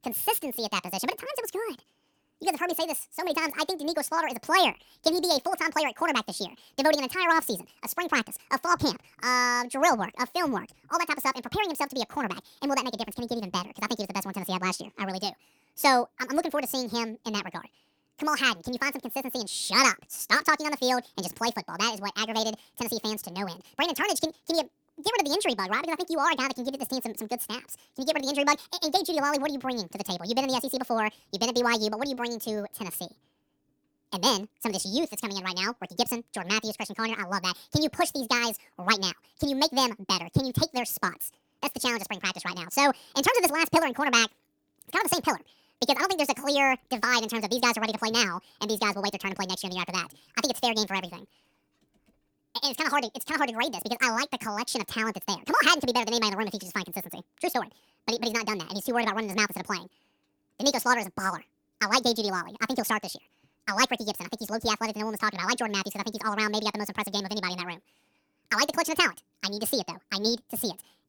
consistency at that position, but at times it was good. You guys have heard me say this so many times. I think DeNico Slaughter is a player. Can he be a full-time player at cornerback this year, devoting an entire offseason, a spring practice, a fall camp, of uh, drill work, of uh, film work, all that type of stuff, and preparing himself to be a cornerback. And will that make a difference? Can he get even better? Because I think he was the best one Tennessee had last year. I really do. So I'm, I'm looking forward to seeing him in that regard. Kamal Haden, can you find some consistency and shut up? Stop talking on the field and just play football. That is what aggravated Tennessee fans to no end. Brandon Turnage, can can you? Get rid of the injury bug, right? Because I think you are a guy that can give this team some some good snaps. Can you get rid of the injury bug? And, and Gabe, Judy, Lolly, what are you bringing to the table? You've been in the SEC before. You've been at BYU. But what are you bringing to Tennessee? And then some of this youth that's coming in right now, Ricky Gibson, Jordan Matthews, Christian Conner. I love that. Can you push these guys right now? Can you make them better? Can you take their spots? That's the challenge of spring practice right now. So, in terms of this last pillar and cornerback, it's kind of the same pillar because I don't think there's a clear divide in terms of these guys are ready to play now and these guys will wait their turn and play next year and the year after that. I think it's fair game for everything. And it's kind of hard to it's kind of hard to grade this because I like the collection of talent that's there. Kamal Haddon could be better than anybody in the room if he could just find consistency. True story. But, he, but he's not done that, and he's too worried about running his mouth instead of playing. Danico Slaughter is a baller. I like Gabe Judy Lolly. I think he'll start this year. I like Ricky Gibson. I think he's low key athletic that no one was talking about. I like Jordan Matthews because I think he's all around. Maybe got the most impressive game of anybody in that room. I like the collection of talent. I need to see it though. I need to see it,